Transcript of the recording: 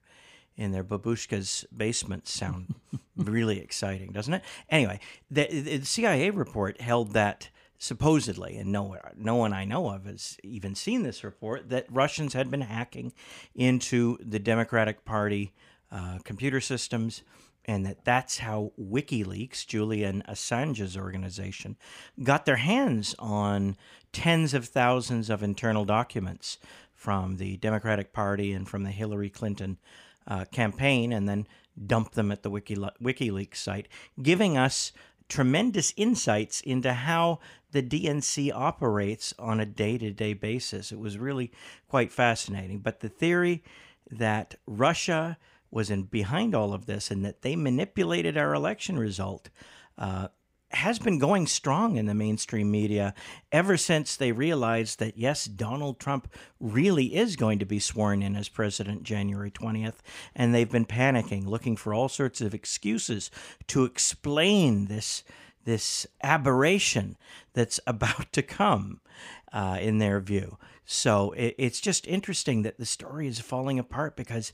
In their babushka's basement, sound really exciting, doesn't it? Anyway, the, the CIA report held that supposedly, and no, no one I know of has even seen this report that Russians had been hacking into the Democratic Party uh, computer systems, and that that's how WikiLeaks, Julian Assange's organization, got their hands on tens of thousands of internal documents from the Democratic Party and from the Hillary Clinton. Uh, campaign and then dump them at the WikiLe- wikileaks site giving us tremendous insights into how the dnc operates on a day-to-day basis it was really quite fascinating but the theory that russia was in behind all of this and that they manipulated our election result uh, has been going strong in the mainstream media ever since they realized that yes, Donald Trump really is going to be sworn in as president January 20th. And they've been panicking, looking for all sorts of excuses to explain this, this aberration that's about to come, uh, in their view. So it's just interesting that the story is falling apart because